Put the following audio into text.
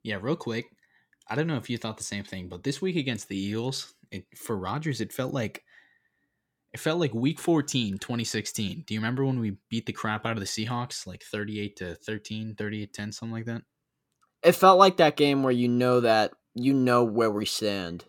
Yeah, real quick. I don't know if you thought the same thing, but this week against the Eagles, it, for Rodgers it felt like it felt like week 14, 2016. Do you remember when we beat the crap out of the Seahawks like 38 to 13, 38 10 something like that? It felt like that game where you know that you know where we stand.